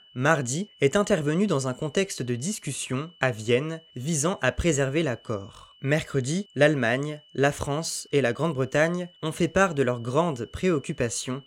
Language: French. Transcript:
Mardi est intervenu dans un contexte de discussion à Vienne visant à préserver l'accord. Mercredi, l'Allemagne, la France et la Grande-Bretagne ont fait part de leurs grandes préoccupations